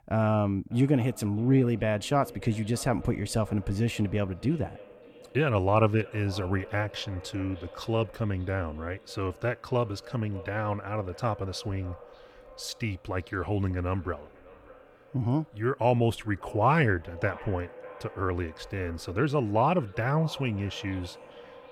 um, you're going to hit some really bad shots because you just haven't put yourself in a position to be able to do that. Yeah, and a lot of it is a reaction to the club coming down, right? So if that club is coming down out of the top of the swing steep, like you're holding an umbrella, mm-hmm. you're almost required at that point to early extend. So there's a lot of downswing issues.